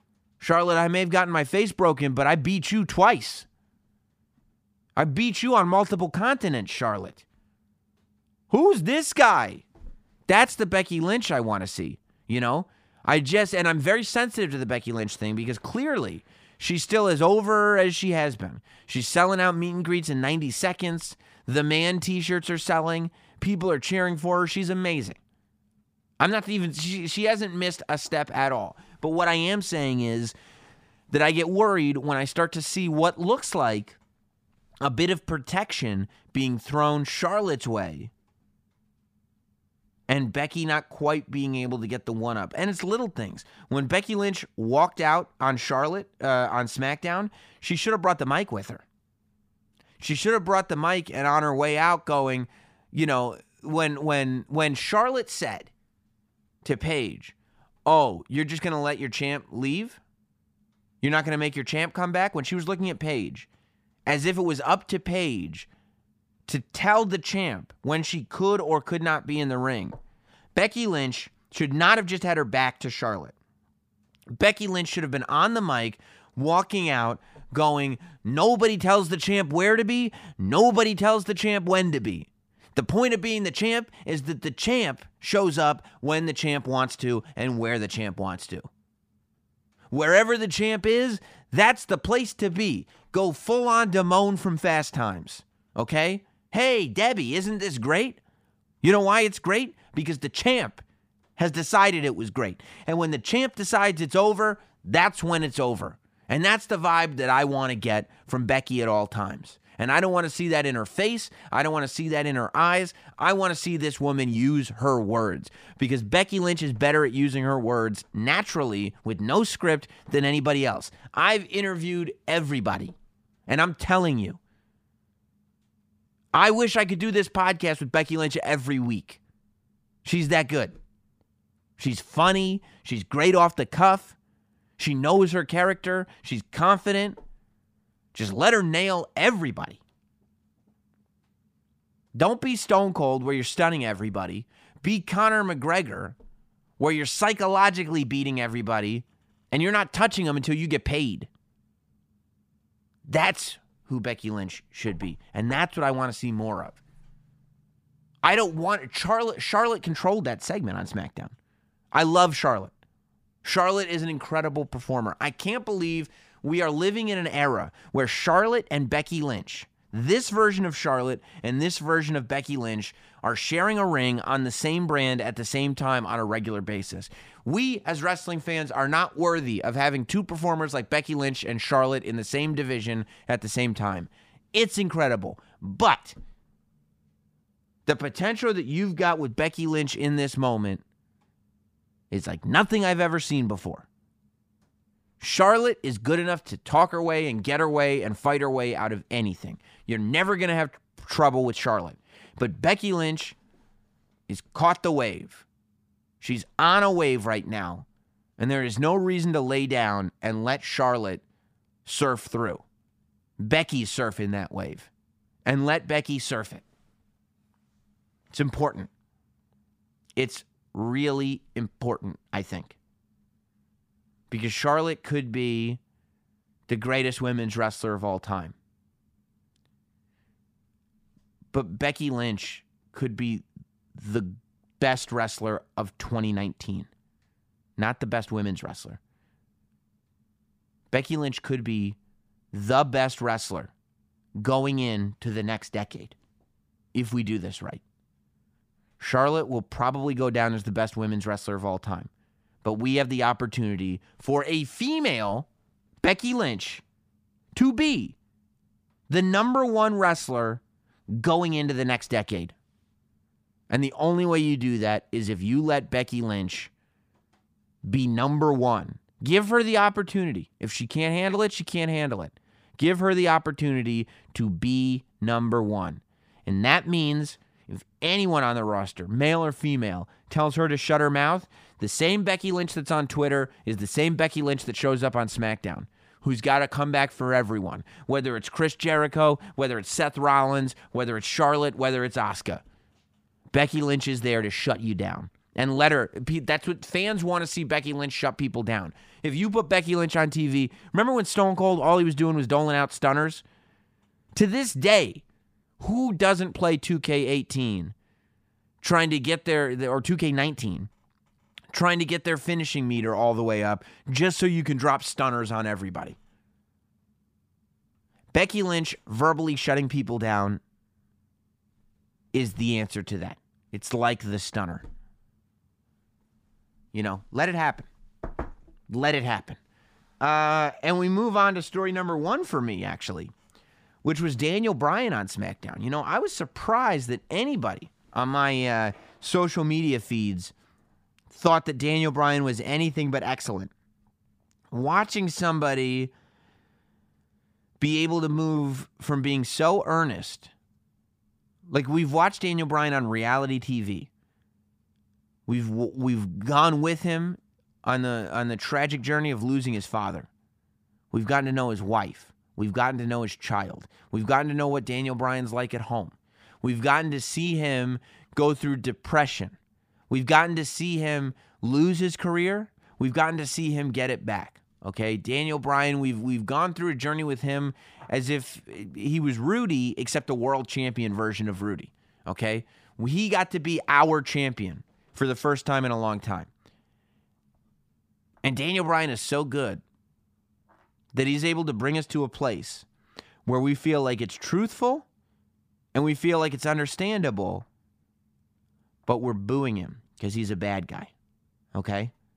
Charlotte, I may have gotten my face broken, but I beat you twice. I beat you on multiple continents, Charlotte. Who's this guy? That's the Becky Lynch I want to see. You know, I just, and I'm very sensitive to the Becky Lynch thing because clearly she's still as over as she has been. She's selling out meet and greets in 90 seconds. The man t shirts are selling. People are cheering for her. She's amazing. I'm not even, she, she hasn't missed a step at all. But what I am saying is that I get worried when I start to see what looks like a bit of protection being thrown charlotte's way and becky not quite being able to get the one up and it's little things when becky lynch walked out on charlotte uh, on smackdown she should have brought the mic with her she should have brought the mic and on her way out going you know when when when charlotte said to paige oh you're just gonna let your champ leave you're not gonna make your champ come back when she was looking at paige as if it was up to Paige to tell the champ when she could or could not be in the ring. Becky Lynch should not have just had her back to Charlotte. Becky Lynch should have been on the mic, walking out, going, nobody tells the champ where to be. Nobody tells the champ when to be. The point of being the champ is that the champ shows up when the champ wants to and where the champ wants to. Wherever the champ is, that's the place to be go full on demone from fast times okay hey debbie isn't this great you know why it's great because the champ has decided it was great and when the champ decides it's over that's when it's over and that's the vibe that i want to get from becky at all times and I don't want to see that in her face. I don't want to see that in her eyes. I want to see this woman use her words because Becky Lynch is better at using her words naturally with no script than anybody else. I've interviewed everybody, and I'm telling you, I wish I could do this podcast with Becky Lynch every week. She's that good. She's funny. She's great off the cuff. She knows her character, she's confident just let her nail everybody. Don't be stone cold where you're stunning everybody. Be Conor McGregor where you're psychologically beating everybody and you're not touching them until you get paid. That's who Becky Lynch should be and that's what I want to see more of. I don't want Charlotte Charlotte controlled that segment on SmackDown. I love Charlotte. Charlotte is an incredible performer. I can't believe we are living in an era where Charlotte and Becky Lynch, this version of Charlotte and this version of Becky Lynch, are sharing a ring on the same brand at the same time on a regular basis. We, as wrestling fans, are not worthy of having two performers like Becky Lynch and Charlotte in the same division at the same time. It's incredible. But the potential that you've got with Becky Lynch in this moment is like nothing I've ever seen before. Charlotte is good enough to talk her way and get her way and fight her way out of anything. You're never going to have t- trouble with Charlotte. But Becky Lynch is caught the wave. She's on a wave right now, and there is no reason to lay down and let Charlotte surf through. Becky's surfing that wave. And let Becky surf it. It's important. It's really important, I think. Because Charlotte could be the greatest women's wrestler of all time. But Becky Lynch could be the best wrestler of 2019, not the best women's wrestler. Becky Lynch could be the best wrestler going into the next decade if we do this right. Charlotte will probably go down as the best women's wrestler of all time. But we have the opportunity for a female, Becky Lynch, to be the number one wrestler going into the next decade. And the only way you do that is if you let Becky Lynch be number one. Give her the opportunity. If she can't handle it, she can't handle it. Give her the opportunity to be number one. And that means if anyone on the roster, male or female, tells her to shut her mouth, the same Becky Lynch that's on Twitter is the same Becky Lynch that shows up on SmackDown who's got to come back for everyone, whether it's Chris Jericho, whether it's Seth Rollins, whether it's Charlotte, whether it's Asuka. Becky Lynch is there to shut you down. And let her that's what fans want to see Becky Lynch shut people down. If you put Becky Lynch on TV, remember when Stone Cold all he was doing was doling out stunners? To this day, who doesn't play 2K18 trying to get there or 2K19? Trying to get their finishing meter all the way up just so you can drop stunners on everybody. Becky Lynch verbally shutting people down is the answer to that. It's like the stunner. You know, let it happen. Let it happen. Uh, and we move on to story number one for me, actually, which was Daniel Bryan on SmackDown. You know, I was surprised that anybody on my uh, social media feeds thought that Daniel Bryan was anything but excellent. Watching somebody be able to move from being so earnest. Like we've watched Daniel Bryan on reality TV. We've we've gone with him on the on the tragic journey of losing his father. We've gotten to know his wife. We've gotten to know his child. We've gotten to know what Daniel Bryan's like at home. We've gotten to see him go through depression we've gotten to see him lose his career we've gotten to see him get it back okay daniel bryan we've we've gone through a journey with him as if he was rudy except a world champion version of rudy okay he got to be our champion for the first time in a long time and daniel bryan is so good that he's able to bring us to a place where we feel like it's truthful and we feel like it's understandable but we're booing him because he's a bad guy. Okay?